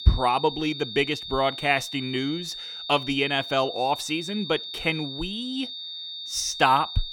probably the biggest broadcasting news of the NFL offseason. But can we stop